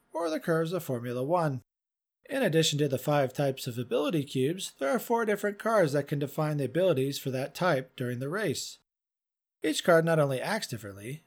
or the curves of Formula One. In addition to the five types of ability cubes, there are four different cars that can define the abilities for that type during the race. Each car not only acts differently,